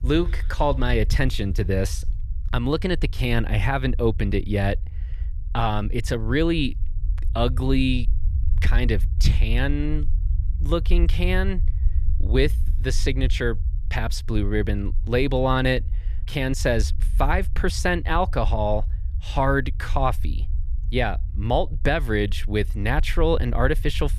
Luke called my attention to this. I'm looking at the can. I haven't opened it yet. Um, it's a really ugly, kind of tan looking can with the signature Pabst Blue Ribbon label on it. Can says 5% alcohol, hard coffee. Yeah, malt beverage with natural and artificial